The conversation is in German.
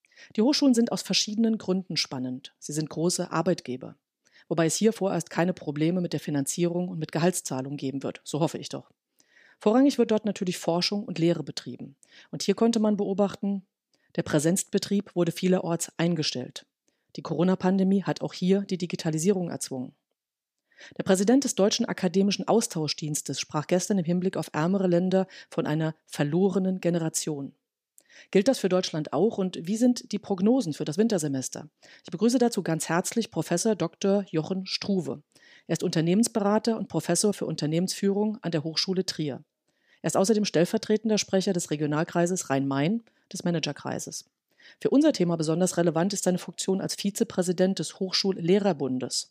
Die Hochschulen sind aus verschiedenen Gründen spannend. Sie sind große Arbeitgeber, wobei es hier vorerst keine Probleme mit der Finanzierung und mit Gehaltszahlung geben wird, so hoffe ich doch. Vorrangig wird dort natürlich Forschung und Lehre betrieben. Und hier konnte man beobachten, der Präsenzbetrieb wurde vielerorts eingestellt. Die Corona-Pandemie hat auch hier die Digitalisierung erzwungen. Der Präsident des Deutschen Akademischen Austauschdienstes sprach gestern im Hinblick auf ärmere Länder von einer verlorenen Generation. Gilt das für Deutschland auch und wie sind die Prognosen für das Wintersemester? Ich begrüße dazu ganz herzlich Prof. Dr. Jochen Struve. Er ist Unternehmensberater und Professor für Unternehmensführung an der Hochschule Trier. Er ist außerdem stellvertretender Sprecher des Regionalkreises Rhein-Main, des Managerkreises. Für unser Thema besonders relevant ist seine Funktion als Vizepräsident des Hochschullehrerbundes.